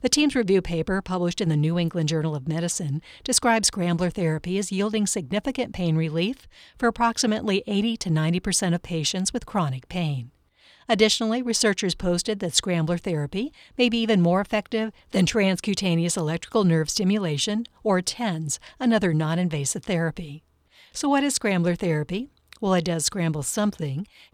The team's review paper, published in the New England Journal of Medicine, describes scrambler therapy as yielding significant pain relief for approximately 80 to 90 percent of patients with chronic pain. Additionally, researchers posted that scrambler therapy may be even more effective than transcutaneous electrical nerve stimulation or TENS, another non invasive therapy. So, what is scrambler therapy? Well, it does scramble something,